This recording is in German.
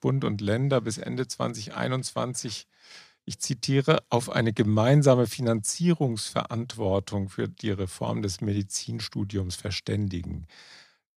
bund und länder bis ende 2021 ich zitiere auf eine gemeinsame finanzierungsverantwortung für die reform des medizinstudiums verständigen